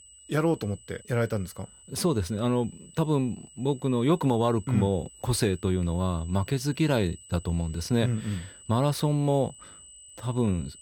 ややろうと思ってやられたんですかそうですね、あの多分僕の良くも悪くも個性というのは、負けず嫌いだと思うんですね、うんうん、マラソンも多分